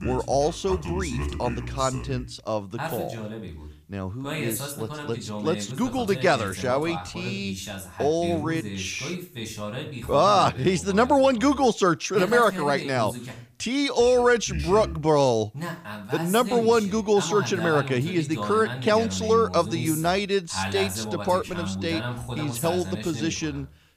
were also briefed on the contents of the call. Now who is let's let's let's Google together, shall we? T Ulrich Ah, he's the number one Google search in America right now. T. Ulrich Brookbro. The number one Google search in America. He is the current counselor of the United States Department of State. He's held the position